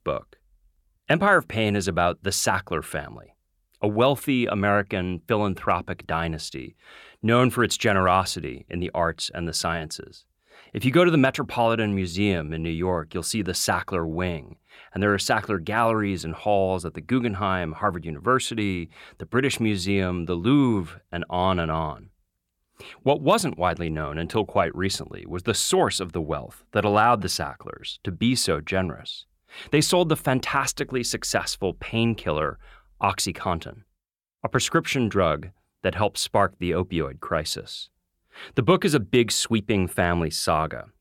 book. Empire of Pain is about the Sackler family, a wealthy American philanthropic dynasty known for its generosity in the arts and the sciences. If you go to the Metropolitan Museum in New York, you'll see the Sackler Wing, and there are Sackler galleries and halls at the Guggenheim, Harvard University, the British Museum, the Louvre, and on and on. What wasn't widely known until quite recently was the source of the wealth that allowed the Sacklers to be so generous. They sold the fantastically successful painkiller OxyContin, a prescription drug that helped spark the opioid crisis. The book is a big sweeping family saga